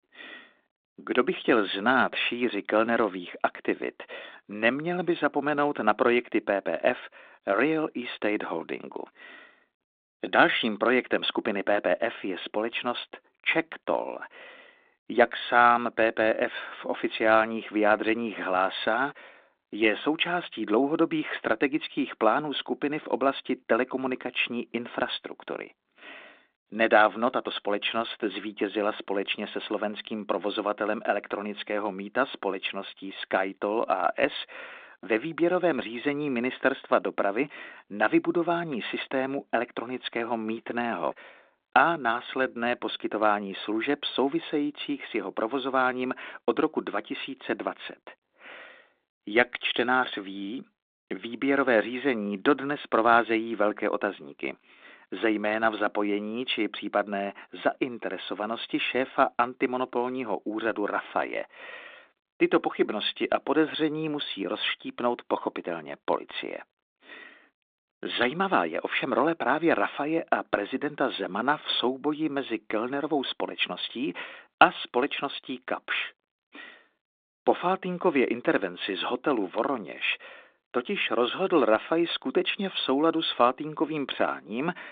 Kdo by chtěl znát šíři kelnerových aktivit, neměl by zapomenout na projekty PPF Real Estate Holdingu. Dalším projektem skupiny PPF je společnost CheckTol. Jak sám PPF v oficiálních vyjádřeních hlásá, je součástí dlouhodobých strategických plánů skupiny v oblasti telekomunikační infrastruktury. Nedávno tato společnost zvítězila společně se slovenským provozovatelem elektronického mýta společností SkyTol AS ve výběrovém řízení ministerstva dopravy na vybudování systému elektronického mýtného a následné poskytování služeb souvisejících s jeho provozováním od roku 2020. Jak čtenář ví, výběrové řízení dodnes provázejí velké otazníky zejména v zapojení či případné zainteresovanosti šéfa antimonopolního úřadu Rafaje. Tyto pochybnosti a podezření musí rozštípnout pochopitelně policie. Zajímavá je ovšem role právě Rafaje a prezidenta Zemana v souboji mezi Kelnerovou společností a společností Kapš. Po Faltinkově intervenci z hotelu Voroněž totiž rozhodl Rafaj skutečně v souladu s Faltinkovým přáním